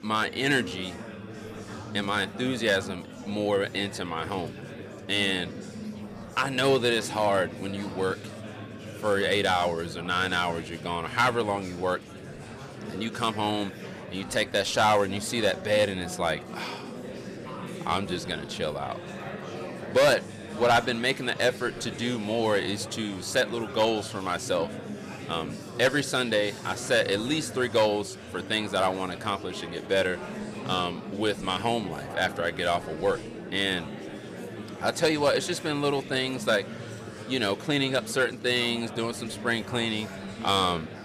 my energy and my enthusiasm more into my home. And I know that it's hard when you work for eight hours or nine hours, you're gone, or however long you work, and you come home and you take that shower and you see that bed, and it's like, oh, I'm just gonna chill out. But what I've been making the effort to do more is to set little goals for myself. Um, every Sunday, I set at least three goals for things that I want to accomplish and get better um, with my home life after I get off of work. And I'll tell you what, it's just been little things like, you know, cleaning up certain things, doing some spring cleaning. Um,